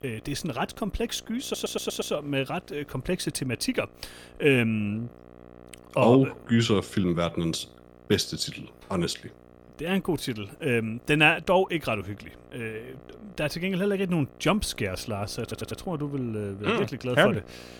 det er sådan ret kompleks skyser med ret øh, komplekse tematikker. Uh, og gyserfilmverdenens bedste titel, honestly. Det er en god titel. Øhm, den er dog ikke ret uhyggelig. Øh, der er til gengæld heller ikke nogen jump scares, Lars, så jeg tror, du vil uh, være virkelig ja, glad kan. for det.